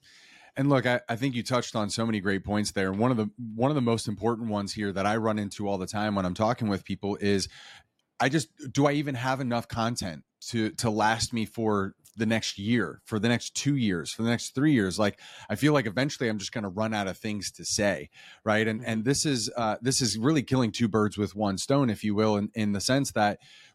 and look i, I think you touched on so many great points there and one of the one of the most important ones here that i run into all the time when i'm talking with people is i just do i even have enough content to, to last me for the next year for the next two years, for the next three years like I feel like eventually I'm just gonna run out of things to say right and, and this is uh, this is really killing two birds with one stone if you will in, in the sense that